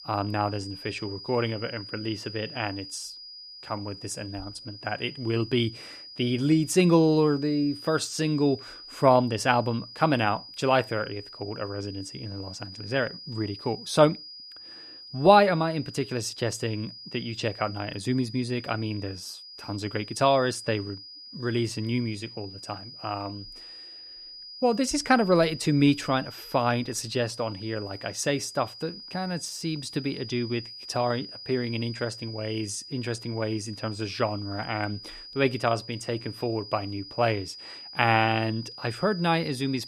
um now there's an official recording of it and release of it and it's Come with this announcement that it will be the lead single or the first single from this album coming out July thirtieth, called "A Residency in the Los Angeles Area." Really cool. So, why am I in particular suggesting that you check out Night Azumi's music? I mean, there's tons of great guitarists. They re- release a new music all the time. Um, well, this is kind of related to me trying to find a suggest on here, like I say, stuff that kind of seems to be to do with guitar appearing in interesting ways, interesting ways in terms of genre, and the way guitar has been taken forward by new players. And I've heard Naya Azumi's